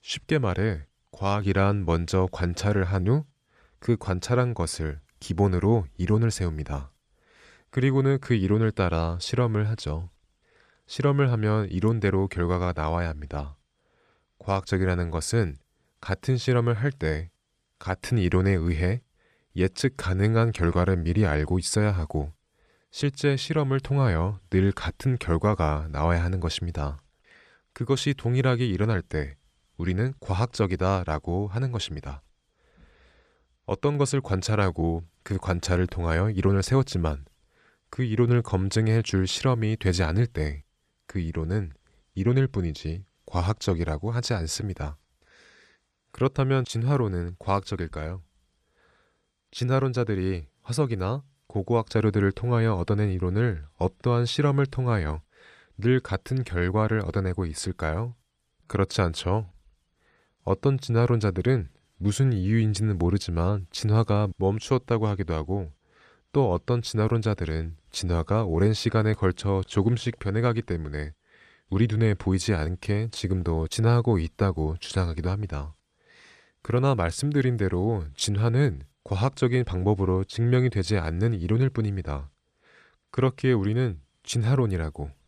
쉽게 말해 과학이란 먼저 관찰을 한후그 관찰한 것을 기본으로 이론을 세웁니다. 그리고는 그 이론을 따라 실험을 하죠. 실험을 하면 이론대로 결과가 나와야 합니다. 과학적이라는 것은 같은 실험을 할때 같은 이론에 의해 예측 가능한 결과를 미리 알고 있어야 하고 실제 실험을 통하여 늘 같은 결과가 나와야 하는 것입니다. 그것이 동일하게 일어날 때 우리는 과학적이다 라고 하는 것입니다. 어떤 것을 관찰하고 그 관찰을 통하여 이론을 세웠지만 그 이론을 검증해 줄 실험이 되지 않을 때그 이론은 이론일 뿐이지 과학적이라고 하지 않습니다. 그렇다면 진화론은 과학적일까요? 진화론자들이 화석이나 고고학자료들을 통하여 얻어낸 이론을 어떠한 실험을 통하여 늘 같은 결과를 얻어내고 있을까요? 그렇지 않죠. 어떤 진화론자들은 무슨 이유인지는 모르지만 진화가 멈추었다고 하기도 하고 또 어떤 진화론자들은 진화가 오랜 시간에 걸쳐 조금씩 변해가기 때문에 우리 눈에 보이지 않게 지금도 진화하고 있다고 주장하기도 합니다. 그러나 말씀드린대로 진화는 과학적인 방법으로 증명이 되지 않는 이론일 뿐입니다. 그렇기에 우리는 진화론이라고,